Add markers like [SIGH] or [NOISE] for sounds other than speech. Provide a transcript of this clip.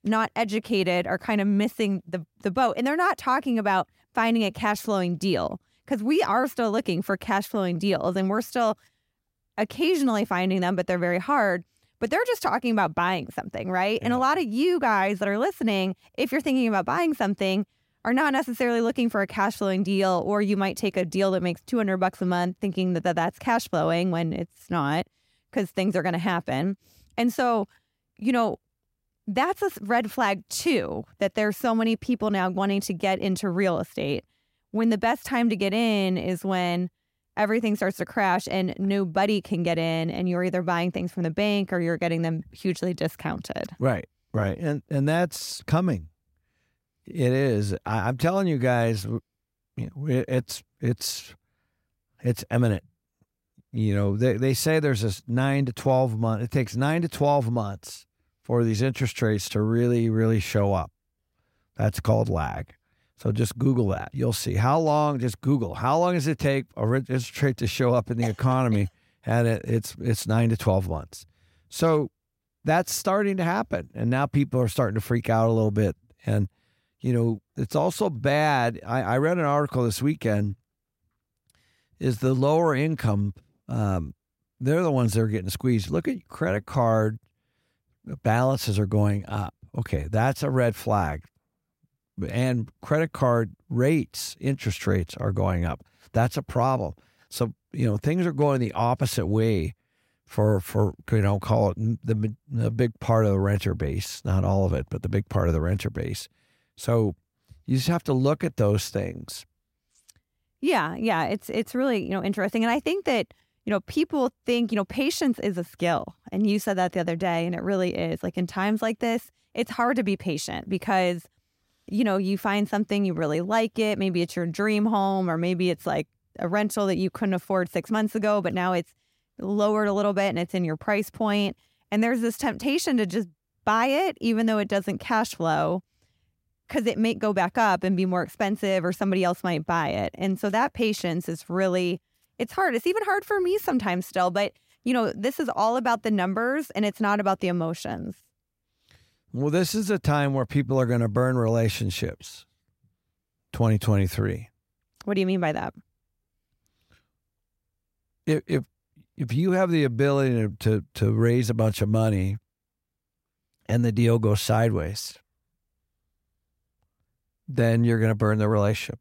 not educated are kind of missing the the boat and they're not talking about Finding a cash flowing deal because we are still looking for cash flowing deals and we're still occasionally finding them, but they're very hard. But they're just talking about buying something, right? Yeah. And a lot of you guys that are listening, if you're thinking about buying something, are not necessarily looking for a cash flowing deal, or you might take a deal that makes 200 bucks a month thinking that that's cash flowing when it's not because things are going to happen. And so, you know. That's a red flag too. That there's so many people now wanting to get into real estate, when the best time to get in is when everything starts to crash and nobody can get in, and you're either buying things from the bank or you're getting them hugely discounted. Right, right, and and that's coming. It is. I, I'm telling you guys, it's it's it's imminent. You know, they they say there's this nine to twelve month. It takes nine to twelve months for these interest rates to really really show up that's called lag so just google that you'll see how long just google how long does it take a interest rate to show up in the economy [LAUGHS] and it, it's it's nine to 12 months so that's starting to happen and now people are starting to freak out a little bit and you know it's also bad i, I read an article this weekend is the lower income um, they're the ones that are getting squeezed look at your credit card balances are going up okay that's a red flag and credit card rates interest rates are going up that's a problem so you know things are going the opposite way for for you know call it the, the big part of the renter base not all of it but the big part of the renter base so you just have to look at those things yeah yeah it's it's really you know interesting and i think that you know, people think, you know, patience is a skill. And you said that the other day, and it really is. Like in times like this, it's hard to be patient because, you know, you find something, you really like it, maybe it's your dream home, or maybe it's like a rental that you couldn't afford six months ago, but now it's lowered a little bit and it's in your price point. And there's this temptation to just buy it, even though it doesn't cash flow, cause it may go back up and be more expensive, or somebody else might buy it. And so that patience is really it's hard. It's even hard for me sometimes. Still, but you know, this is all about the numbers, and it's not about the emotions. Well, this is a time where people are going to burn relationships. Twenty twenty three. What do you mean by that? If, if if you have the ability to to raise a bunch of money, and the deal goes sideways, then you're going to burn the relationship.